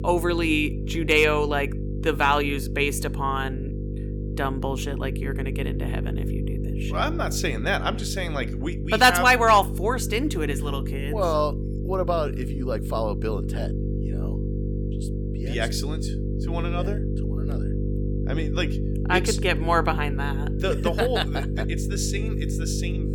overly Judeo like the values based upon dumb bullshit. Like you're gonna get into heaven if you do this shit. Well, I'm not saying that. I'm just saying like we. we but that's have... why we're all forced into it as little kids. Well, what about if you like follow Bill and Ted? You know, just be excellent, be excellent to one another. Yeah, to one another. I mean, like i it's, could get more behind that the the whole the, it's the same it's the same